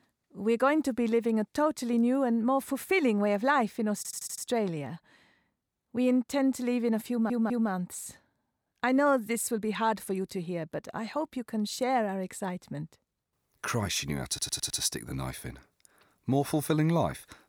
We're going to be living a totally new and more fulfilling way of life in Australia. We intend to leave in a few months. I know this will be hard for you to hear, but I hope you can share our excitement. Christ, she knew how to stick the knife in. More fulfilling life.